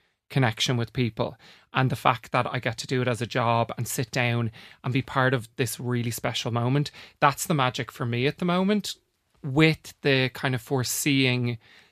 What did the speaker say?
connection with people. And the fact that I get to do it as a job and sit down and be part of this really special moment, that's the magic for me at the moment with the kind of foreseeing.